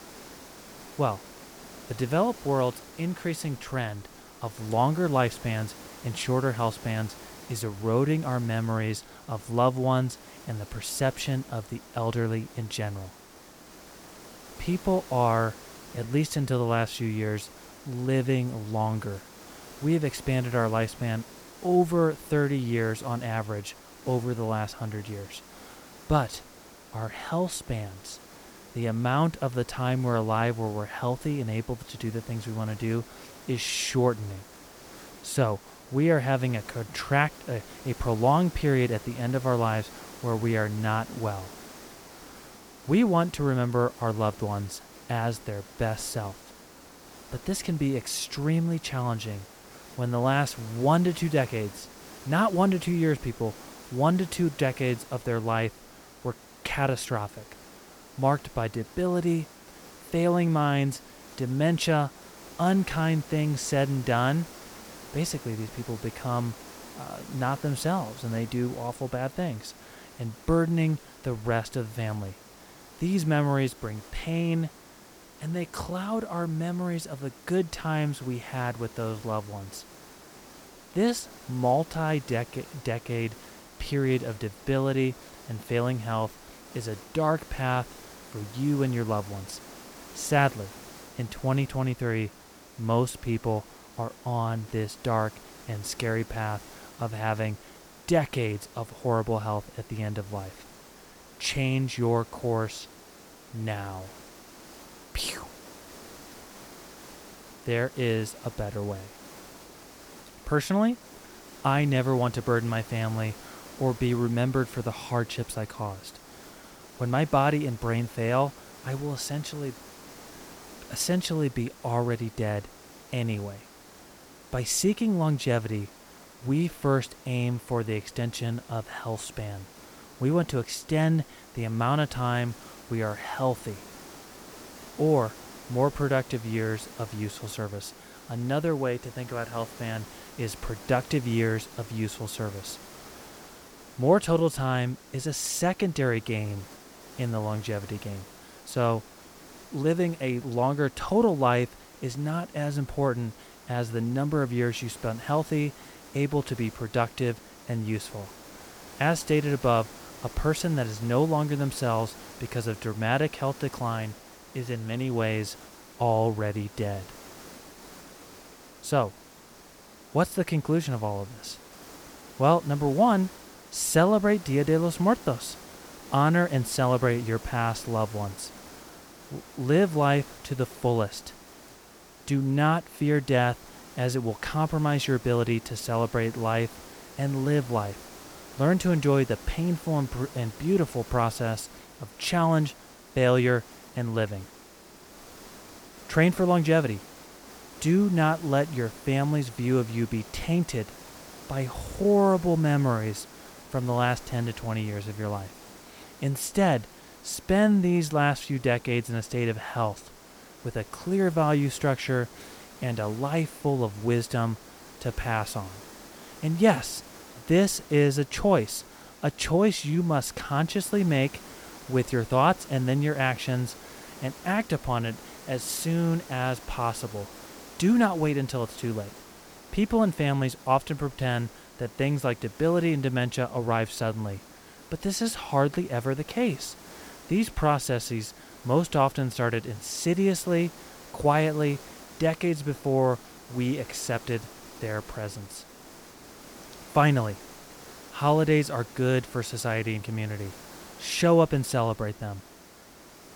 Well, the developed world's increasing trend of longer lifespans and shorter health spans is eroding our memories of loved ones and the perception of the elderly in general. People are, at least until the last few years, living longer. We have expanded our lifespan over 30 years on average over the last hundred years. But our health spans the amount of the time we're alive where we're healthy and able to do the things we want to do is shortening so we are having a contract a, a prolonged period at the end of our lives where we are not well we want to remember our loved ones as their best self but this can be extremely challenging when the last 1 to 2 decades not 1 to 2 years people 1 to 2 decades of their life were catastrophic marked by debility failing minds dementia unkind things said and done basically these people become uh, not themselves and they do awful bad things and burdening the rest of the family these memories bring pain and they cloud our memories of the good times we had with those loved ones this multi-decade Period of debility and failing health is a dark path for you and your loved ones. Sadly, in 2023, most people are on this dark and scary path of having decades of horrible health at the end of life. Change your course now. Pew. There is a better way. Personally, I never want to burden my family or be remembered for the hardships I caused. When my body and brain fail, I will essentially essentially be already dead anyway. By seeking longevity, we first aim for the extension of health span. We want to extend the amount of time we are healthy. Or more productive years of useful service. Another way to think about health ban is productive years of useful service. More total time is a secondary gain in the longevity game. So living a longer total life is not as important as the number of years you spent healthy, able to be productive, and useful. As stated above, a person that is no longer themselves because of dramatic health decline. Is in many ways already dead. So, what's the conclusion of all of this? Well, number one, celebrate Dia de los Muertos. Honor and celebrate your past loved ones. L- live life to the fullest. Do not fear death as it will compromise your ability to celebrate life and live life. Learn to enjoy the painful and, pr- and beautiful process of challenge, failure, and living. Train for longevity. Do not let your family's view of you be tainted by horrible memories from the last 10 to 20 years of your life. Instead, spend these last few decades in a state of health with a clear value structure and a life full of wisdom to pass on. And yes, this is a choice, a choice you must consciously make. With your thoughts and then your actions, and act upon it as soon as possible. Do not wait until it's too late. People and families often pretend that things like debility and dementia arrive suddenly, but this is hardly ever the case. These processes most often started insidiously, quietly, decades before we accepted their presence. Finally, holidays are good for society and community. Show up and celebrate them.